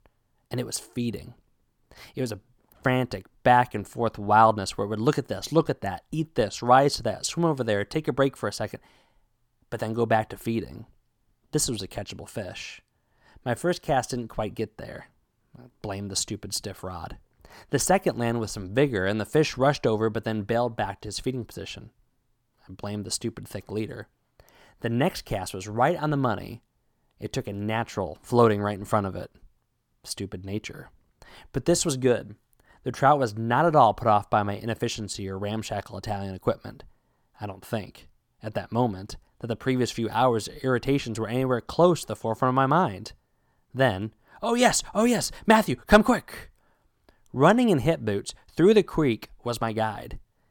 And it was feeding. It was a frantic back and forth wildness where it would look at this, look at that, eat this, rise to that, swim over there, take a break for a second, but then go back to feeding. This was a catchable fish. My first cast didn't quite get there. I blamed the stupid stiff rod. The second land with some vigor, and the fish rushed over but then bailed back to his feeding position. I blamed the stupid thick leader. The next cast was right on the money. It took a natural floating right in front of it. Stupid nature. But this was good. The trout was not at all put off by my inefficiency or ramshackle Italian equipment. I don't think, at that moment, that the previous few hours' irritations were anywhere close to the forefront of my mind. Then, oh yes, oh yes, Matthew, come quick! Running in hip boots through the creek was my guide.